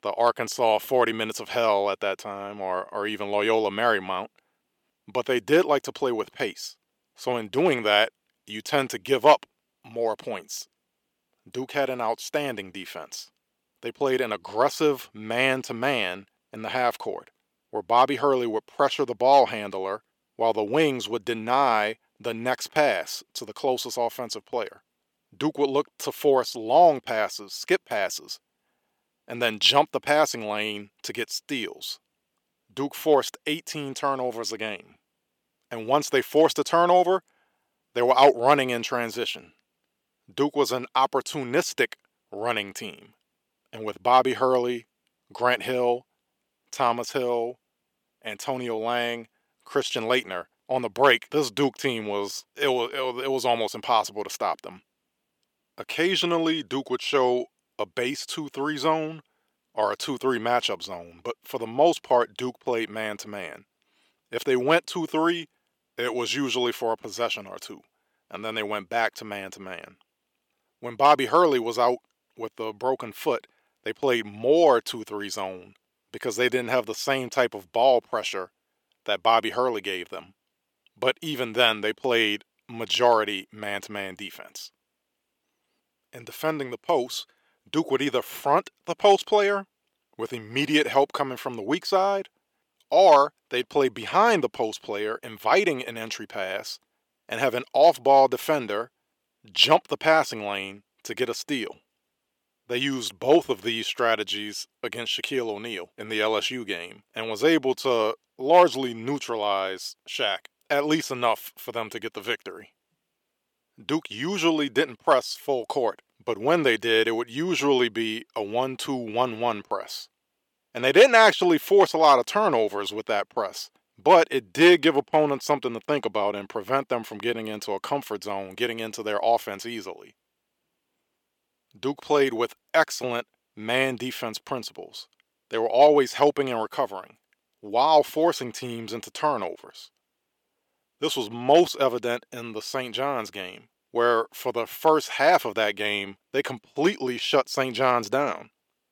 the Arkansas 40 Minutes of Hell at that time, or, or even Loyola Marymount. But they did like to play with pace. So in doing that, you tend to give up more points. Duke had an outstanding defense. They played an aggressive man to man in the half court, where Bobby Hurley would pressure the ball handler while the wings would deny the next pass to the closest offensive player. Duke would look to force long passes, skip passes, and then jump the passing lane to get steals. Duke forced 18 turnovers a game. And once they forced a turnover, they were outrunning in transition duke was an opportunistic running team and with bobby hurley grant hill thomas hill antonio lang christian leitner on the break this duke team was it, was it was it was almost impossible to stop them. occasionally duke would show a base two three zone or a two three matchup zone but for the most part duke played man to man if they went two three. It was usually for a possession or two, and then they went back to man to man. When Bobby Hurley was out with the broken foot, they played more 2 3 zone because they didn't have the same type of ball pressure that Bobby Hurley gave them. But even then, they played majority man to man defense. In defending the post, Duke would either front the post player with immediate help coming from the weak side. Or they'd play behind the post player, inviting an entry pass, and have an off ball defender jump the passing lane to get a steal. They used both of these strategies against Shaquille O'Neal in the LSU game and was able to largely neutralize Shaq, at least enough for them to get the victory. Duke usually didn't press full court, but when they did, it would usually be a 1 2 1 press. And they didn't actually force a lot of turnovers with that press, but it did give opponents something to think about and prevent them from getting into a comfort zone, getting into their offense easily. Duke played with excellent man defense principles. They were always helping and recovering while forcing teams into turnovers. This was most evident in the St. John's game, where for the first half of that game, they completely shut St. John's down